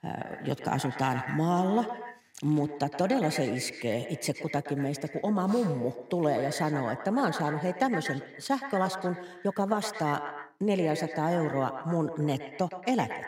jotka asutaan maalla – mutta todella se iskee itse kutakin meistä, kun oma mummu tulee ja sanoo, että mä oon saanut hei tämmöisen sähkölaskun, joka vastaa 400 euroa mun